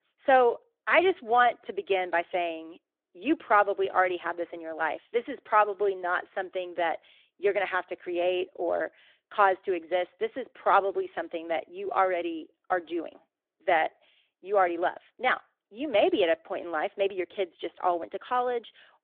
So, I just want to begin by saying you probably already have this in your life. This is probably not something that you're gonna have to create or cause to exist. This is probably something that you already are doing, that you already love. Now, you may be at a point in life, maybe your kids just all went to college,